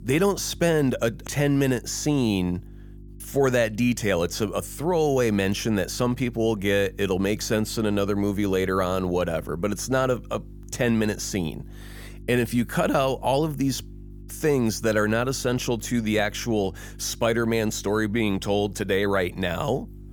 they don't spend a 10 minute scene for that detail. It's a, a throwaway mention that some people will get. It'll make sense in another movie later on, whatever. But it's not a, a 10 minute scene. And if you cut out all of these things that are not essential to the actual Spider Man story being told today, right now,